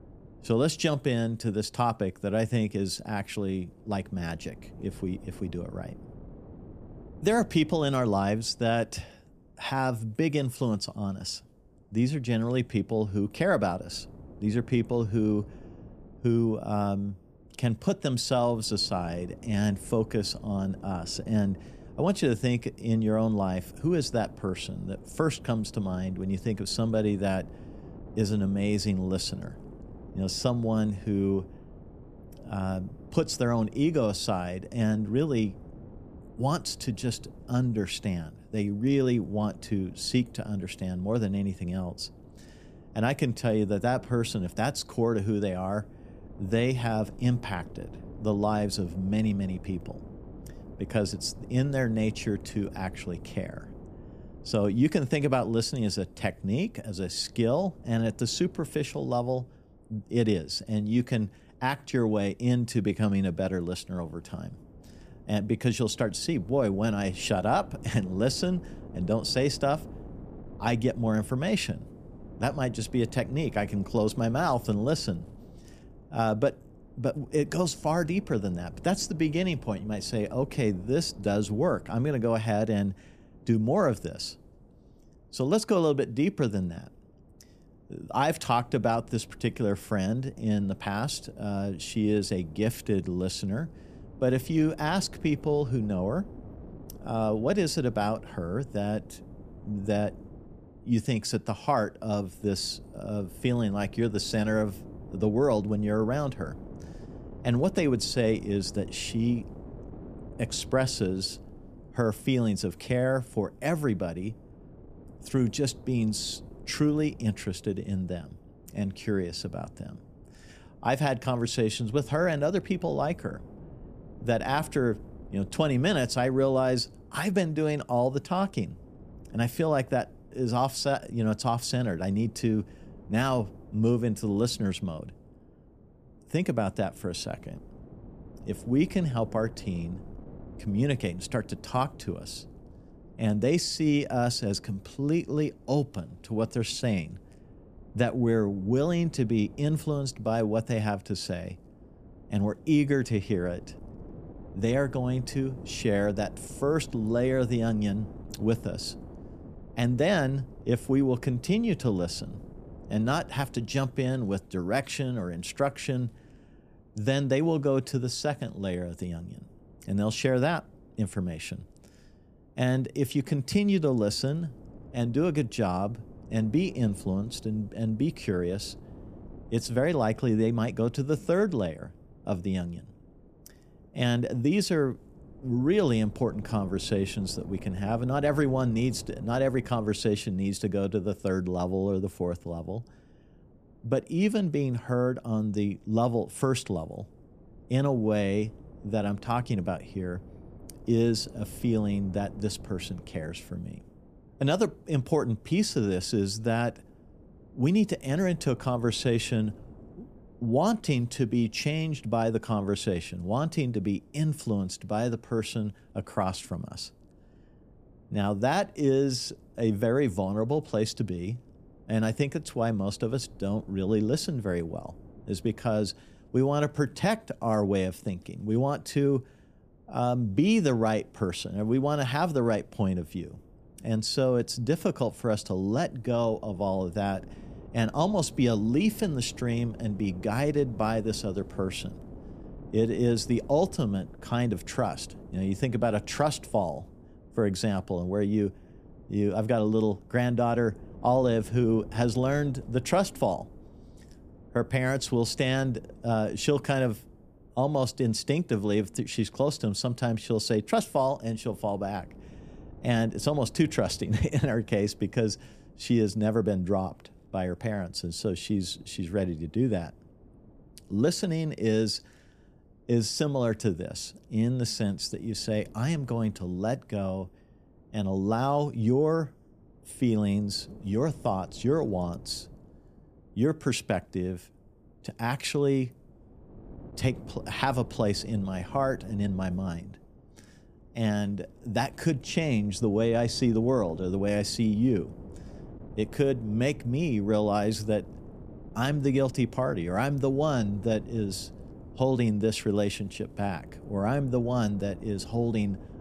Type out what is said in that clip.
so let's jump into this topic that I think is actually like magic if we if we do it right. There are people in our lives that have big influence on us these are generally people who care about us these are people who who um, can put themselves aside and focus on us and i want you to think in your own life who is that person that first comes to mind when you think of somebody that is an amazing listener you know someone who uh, puts their own ego aside and really Wants to just understand. They really want to seek to understand more than anything else. And I can tell you that that person, if that's core to who they are, they have impacted the lives of many, many people because it's in their nature to actually care. So you can think about listening as a technique, as a skill, and at the superficial level, it is. And you can act your way into becoming a better listener over time. And because you'll start to see, boy, when I shut up and listen and don't say stuff, I get more information. That might just be a technique. I can close my mouth and listen. Uh, but, but it goes far deeper than that. But that's the beginning point. You might say, okay, this does work. I'm going to go ahead and do more of this. So let's go a little bit deeper than that. I've talked about this particular friend in the past, uh, she is a gifted listener but if you ask people who know her uh, what is it about her that, that you think's at the heart of this of feeling like you're the center of the world when you're around her and what they would say is that she expresses her feelings of care for everybody through just being truly interested in them and curious about them i've had conversations with her and other people like her that after you know, 20 minutes, I realize I've been doing all the talking. And I feel like that is offset, you know, it's off-centered. I need to now move into the listeners mode. Think about that for a second. If we can help our teen communicate and start to talk to us, and they see us as completely open to what they're saying, that we're willing to be influenced by what they have to say, and we're eager to hear it. They are going to share that first layer of the onion with us. And then, if we will continue to listen and not have to jump in with direction or instruction, then they will go to the second layer of the onion and they'll share that information. And if you continue to listen and do a good job and be influenced and, and be curious, it's very likely they might go to the third layer of the onion. And these are really important conversations that we can have, and not everyone needs to, not every conversation needs to go to the third level or the fourth level. But even being heard on the level first level, in a way that I'm talking about here, is a feeling that this person cares for me. Another important piece of this is that we need to enter into a conversation. Wanting to be changed by the conversation, wanting to be influenced by the person across from us. Now, that is a very vulnerable place to be. And I think it's why most of us don't really listen very well, is because we want to protect our way of thinking. We want to um, be the right person, and we want to have the right point of view. And so it's difficult for us to let go of all of that and almost be a leaf in the stream and be guided by this other person. it is the ultimate kind of trust. you know, you think about a trust fall, for example, where you, you, i've got a little granddaughter, olive, who has learned the trust fall. her parents will stand, uh, she'll kind of almost instinctively if she's close to them sometimes she'll say trust fall and she'll fall back. and it's almost too trusting in our case because she has never been dropped. By her parents. And so she's she's ready to do that. Listening is, is similar to this, in the sense that you say, I am going to let go and allow your feelings, your thoughts, your wants, your perspective to actually take have a place in my heart and in my mind. And that could change the way I see the world or the way I see you. It could make me realize that I'm the guilty party, or I'm the one that is holding this relationship back, or I'm the one that is holding